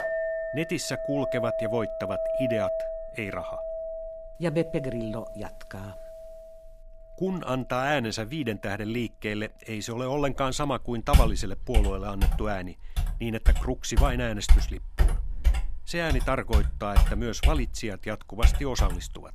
Netissä kulkevat ja voittavat ideat, ei raha. Ja Beppe Grillo jatkaa. Kun antaa äänensä viiden tähden liikkeelle, ei se ole ollenkaan sama kuin tavalliselle puolueelle annettu ääni niin että kruksi vain äänestyslippuun. Se ääni tarkoittaa, että myös valitsijat jatkuvasti